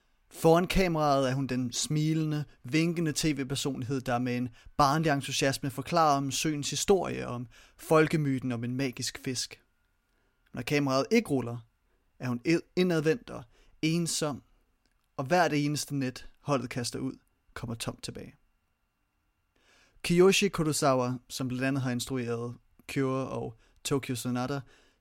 Foran kameraet er hun den smilende, vinkende tv-personlighed, der med en barnlig entusiasme forklarer om søens historie om folkemyten om en magisk fisk. Når kameraet ikke ruller, er hun indadvendt og ensom og hver det eneste net, holdet kaster ud, kommer tomt tilbage. Kiyoshi Kurosawa, som blandt andet har instrueret Kyoho og Tokyo Sonata,